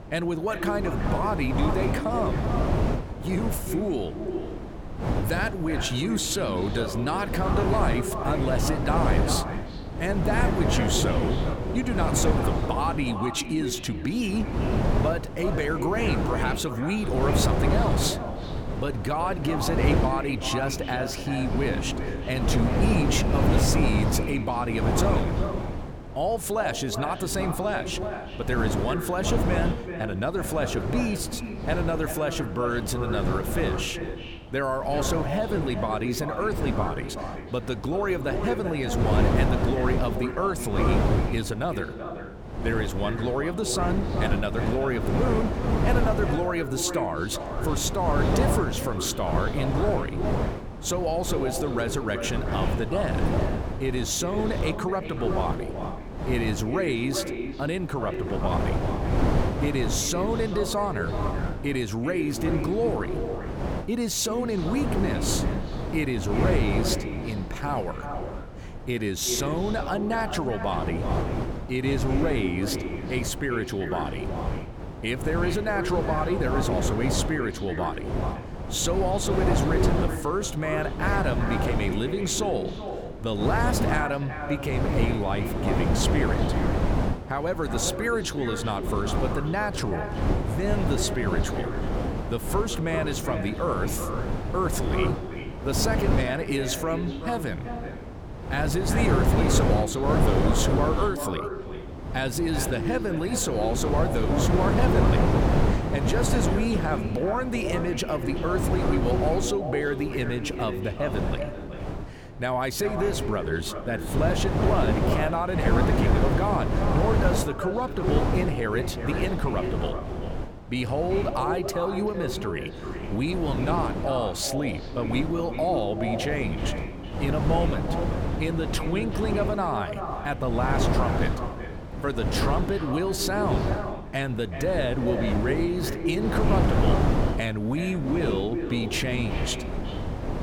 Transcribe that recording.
And with what kind of body do they come? You fool! That which you sow does not come to life unless it dies. And that which you sow, you do not sow the body which is to be. But a bare grain, perhaps of wheat or of something else. But God gives it a body just as He wished, and to each of the seeds a body of its own. All flesh is not the same flesh, but there is one flesh of men, and another flesh of beasts, and another flesh of birds, and another of fish. There are also heavenly bodies and earthly bodies, but the glory of the heavenly is one, and the glory of the earthly is another. There is one glory of the sun, and another glory of the moon, and another glory of the stars, for star differs from star in glory. So also is the resurrection of the dead. It is sown a corruptible body, it is raised an incorruptible body. It is sown in dishonor, it is raised in glory. It is sown in weakness, it is raised in power. It is sown a natural body, it is raised a spiritual body. If there is a natural body, there is also a spiritual body. So also it is written the first man, Adam, became a living soul, the last Adam became a life giving spirit. However, the spiritual is not first, but the natural, then the spiritual. The first man is from the earth, earthly, the second man is from heaven. As is the earthly, so also are those who are earthly. As is the heavenly, so also are those who are heavenly. And just as we have borne the image of the earthly, we will also bear the image of the heavenly. Now I say this, brothers, that flesh and blood cannot inherit the kingdom of God, nor does the corruptible inherit the incorruptible. Behold, I tell you a mystery. We will not all sleep, but we will all be changed. In a moment, in the twinkling of an eye, at the last trumpet, for the trumpet will sound, and the dead will be raised incorruptible, and we will be changed.